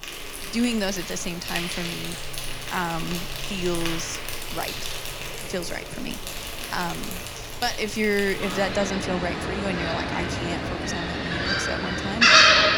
doing those at the same time for me um, feels right it feels right for me um, but if you're if that doesn't feel right for you and you're like i can't focus on that many books at one time